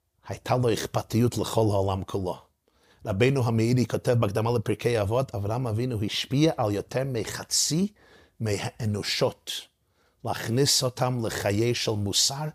הייתה לו אכפתיות לכל העולם כולו. רבינו המאירי כותב בהקדמה לפרקי אבות, אברהם אבינו השפיע על יותר מחצי מהאנושות, להכניס אותם לחיי של מוסר